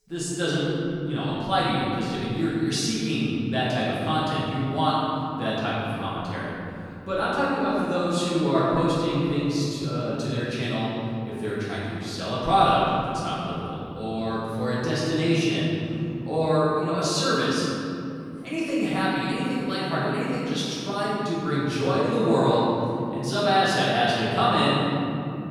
this doesn't you know apply to you because I mean, you're you're seeking that type of content. You want that type of commentary. But I'm talking about for those who are posting things to, uh, to their channel if they're trying to sell a product that's not political or for a destination or you know, a service, anything happy, anything lighthearted, anything just trying to bring joy to the world and some asset has to come in